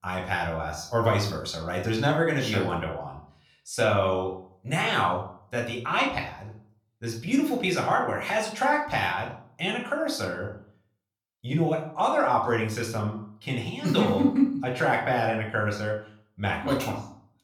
iPad OS or vice versa, right? There's never gonna be sure. a one-to-one. So now that the iPad, this beautiful piece of hardware, has a trackpad and a cursor, you know what other operating system can handle a trackpad and a cursor? Mac OS. Which one?